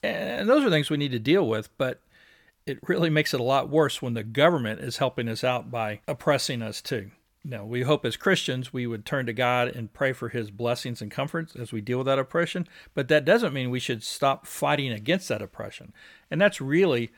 And those are things we need to deal with, but it really makes it a lot worse when the government is helping us out by oppressing us too. Now we hope as Christians we would turn to God and pray for his blessings and comforts as we deal with that oppression, but that doesn't mean we should stop fighting against that oppression. And that's really